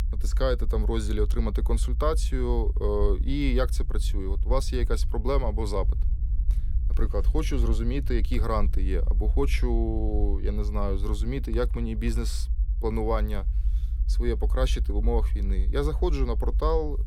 натискаєте там розділі Отримати консультацію і як це працює. От У вас є якась проблема або запит? Наприклад, хочу зрозуміти, які гранти є, або хочу, я не знаю, зрозуміти, як мені бізнес-планування. Своє покращити в умовах війни. Я заходжу на портал,